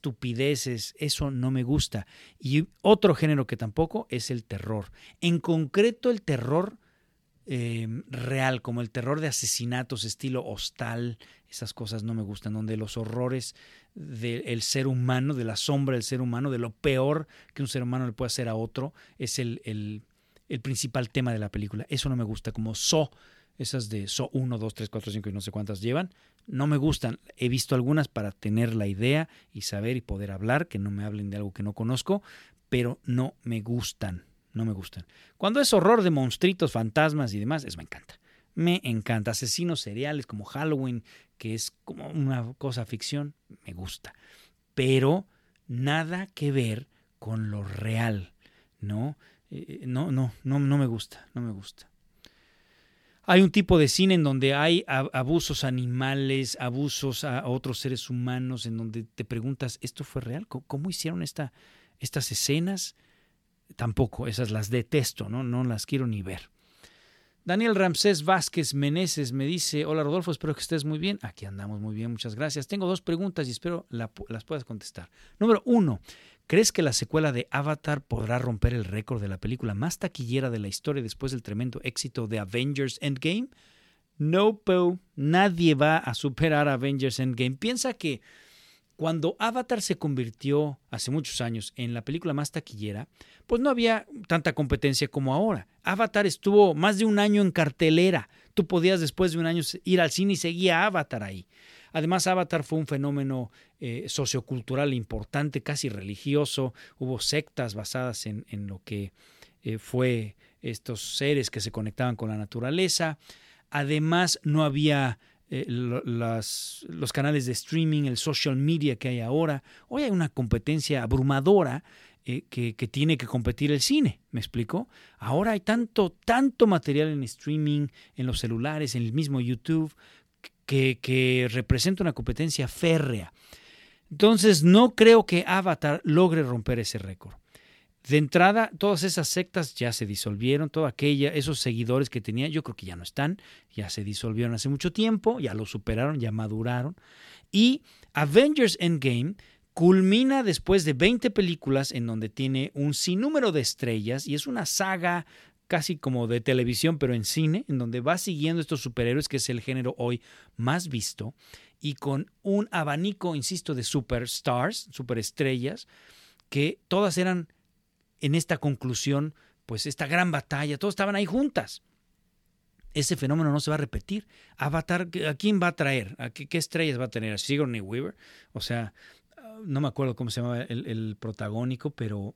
eso no me gusta. Y otro género que tampoco es el terror. En concreto, el terror. Eh, real, como el terror de asesinatos, estilo hostal, esas cosas no me gustan, donde los horrores del de ser humano, de la sombra del ser humano, de lo peor que un ser humano le puede hacer a otro, es el, el, el principal tema de la película, eso no me gusta, como So, esas de So 1, 2, 3, 4, 5 y no sé cuántas llevan, no me gustan, he visto algunas para tener la idea y saber y poder hablar, que no me hablen de algo que no conozco, pero no me gustan. No me gustan. Cuando es horror de monstruitos, fantasmas y demás, eso me encanta. Me encanta. Asesinos seriales como Halloween, que es como una cosa ficción, me gusta. Pero nada que ver con lo real. No, eh, no, no, no, no me gusta. No me gusta. Hay un tipo de cine en donde hay a, abusos a animales, abusos a, a otros seres humanos, en donde te preguntas, ¿esto fue real? ¿Cómo, cómo hicieron esta, estas escenas? tampoco, esas las detesto, ¿no? no las quiero ni ver. Daniel Ramsés Vázquez Meneses me dice, hola Rodolfo, espero que estés muy bien. Aquí andamos muy bien, muchas gracias. Tengo dos preguntas y espero la, las puedas contestar. Número uno, ¿crees que la secuela de Avatar podrá romper el récord de la película más taquillera de la historia después del tremendo éxito de Avengers Endgame? No, Poe, nadie va a superar Avengers Endgame. Piensa que... Cuando Avatar se convirtió hace muchos años en la película más taquillera, pues no había tanta competencia como ahora. Avatar estuvo más de un año en cartelera. Tú podías después de un año ir al cine y seguía Avatar ahí. Además, Avatar fue un fenómeno eh, sociocultural importante, casi religioso. Hubo sectas basadas en, en lo que eh, fue estos seres que se conectaban con la naturaleza. Además, no había. Eh, los, los canales de streaming, el social media que hay ahora. Hoy hay una competencia abrumadora eh, que, que tiene que competir el cine, me explico. Ahora hay tanto, tanto material en streaming, en los celulares, en el mismo YouTube, que, que representa una competencia férrea. Entonces no creo que Avatar logre romper ese récord. De entrada, todas esas sectas ya se disolvieron, toda aquella esos seguidores que tenía, yo creo que ya no están, ya se disolvieron hace mucho tiempo, ya lo superaron, ya maduraron. Y Avengers Endgame culmina después de 20 películas en donde tiene un sinnúmero de estrellas y es una saga casi como de televisión pero en cine, en donde va siguiendo estos superhéroes que es el género hoy más visto y con un abanico, insisto, de superstars, superestrellas que todas eran en esta conclusión, pues esta gran batalla, todos estaban ahí juntas. Ese fenómeno no se va a repetir. ¿A, Avatar, a quién va a traer? ¿A qué, qué estrellas va a tener? ¿A Sigourney Weaver? O sea, no me acuerdo cómo se llamaba el, el protagónico, pero,